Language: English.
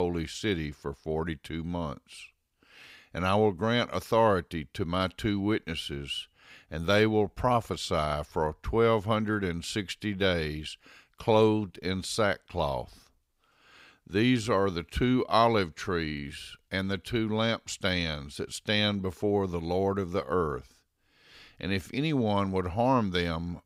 city for forty two months. And I will grant authority to my two witnesses, and they will prophesy for twelve hundred and sixty days clothed in sackcloth. These are the two olive trees and the two lampstands that stand before the Lord of the earth. And if any one would harm them,